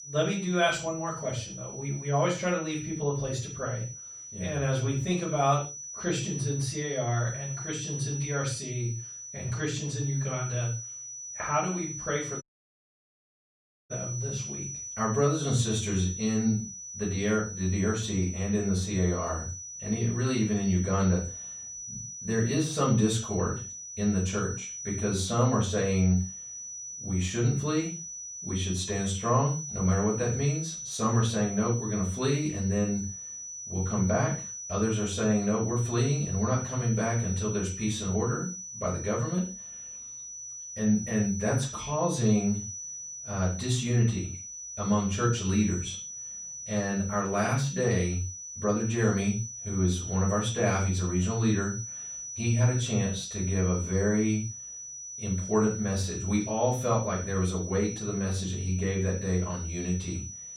Let me do ask one more question, though. We we always try to leave people a place to pray, yeah. and as we think about. Christians in CAR and Christians in DRC and yep. Christians in Uganda, how do we pray for them this week? Our brothers and sisters in the DRC and in the CAR, and really even in Uganda, there is some discord in the church because some are saying we shouldn't flee, we should stand strong, no matter what that means. Some are saying, nope, we're going to flee and then we'll come back. Others are saying, no, we're fleeing and we're not coming back until there's peace and order by the government. And, and that's causing uh, disunity among church leaders. And our last day, Brother Jeremy, who is one of our staff, he's a regional leader, he had a chance to give a very important message. We all felt like there was a weight to the message that he gave that day on unity